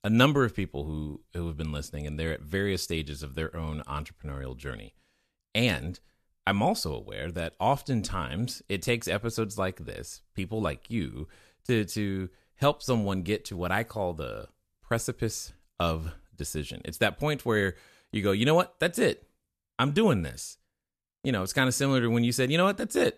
a number of people who who have been listening, and they're at various stages of their own entrepreneurial journey. And I'm also aware that oftentimes it takes episodes like this, people like you, to to Help someone get to what I call the precipice of decision. It's that point where you go, you know what, that's it. I'm doing this. You know, it's kind of similar to when you said, you know what, that's it.